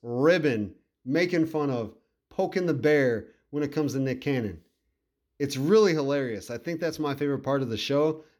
ribbing, making fun of, poking the bear when it comes to Nick Cannon. It's really hilarious. I think that's my favorite part of the show